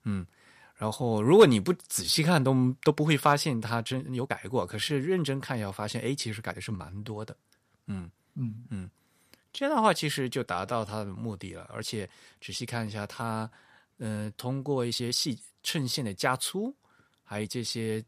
嗯，然后如果你不仔细看都，都都不会发现它真有改过。可是认真看要发现，哎，其实改的是蛮多的。嗯。嗯嗯，这样的话其实就达到他的目的了。而且仔细看一下它，他呃通过一些细衬线的加粗，还有这些